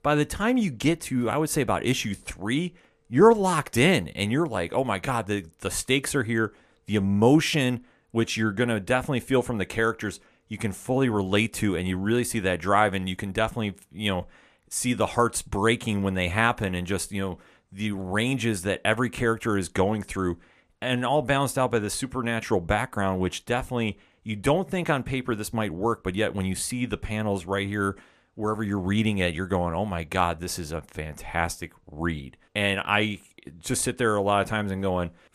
by the time you get to, I would say, about issue three, you're locked in and you're like oh my god the, the stakes are here the emotion which you're gonna definitely feel from the characters you can fully relate to and you really see that drive and you can definitely you know see the hearts breaking when they happen and just you know the ranges that every character is going through and all balanced out by the supernatural background which definitely you don't think on paper this might work but yet when you see the panels right here Wherever you're reading it, you're going. Oh my God, this is a fantastic read. And I just sit there a lot of times and going.